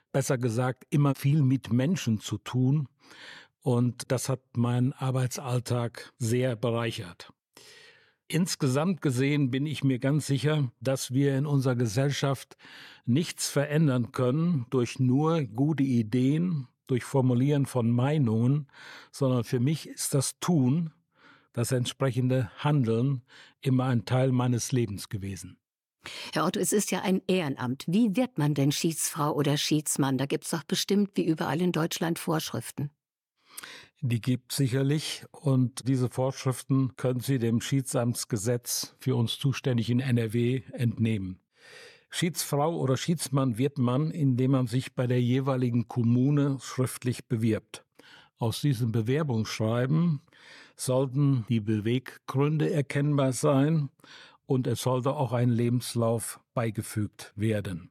Besser gesagt, immer viel mit Menschen zu tun, und das hat meinen Arbeitsalltag sehr bereichert. Insgesamt gesehen bin ich mir ganz sicher, dass wir in unserer Gesellschaft nichts verändern können durch nur gute Ideen, durch Formulieren von Meinungen, sondern für mich ist das Tun, das entsprechende Handeln immer ein Teil meines Lebens gewesen. Herr Otto, es ist ja ein Ehrenamt. Wie wird man denn Schiedsfrau oder Schiedsmann? Da gibt es doch bestimmt wie überall in Deutschland Vorschriften die gibt sicherlich und diese Vorschriften können Sie dem Schiedsamtsgesetz für uns zuständig in NRW entnehmen. Schiedsfrau oder Schiedsmann wird man, indem man sich bei der jeweiligen Kommune schriftlich bewirbt. Aus diesem Bewerbungsschreiben sollten die Beweggründe erkennbar sein und es sollte auch ein Lebenslauf beigefügt werden.